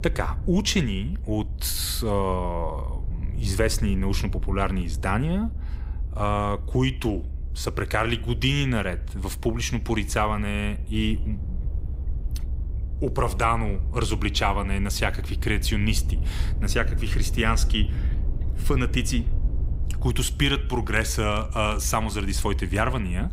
Така, учени от а, известни научно-популярни издания, а, които са прекарали години наред в публично порицаване и оправдано разобличаване на всякакви креационисти, на всякакви християнски фанатици, които спират прогреса а, само заради своите вярвания,